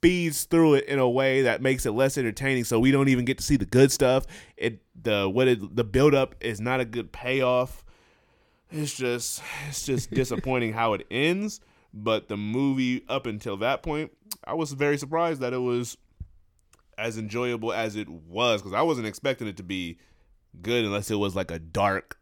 through it in a way that makes it less entertaining. So we don't even get to see the good stuff. It the what it, the build is not a good payoff. It's just it's just disappointing how it ends. But the movie up until that point i was very surprised that it was as enjoyable as it was because i wasn't expecting it to be good unless it was like a dark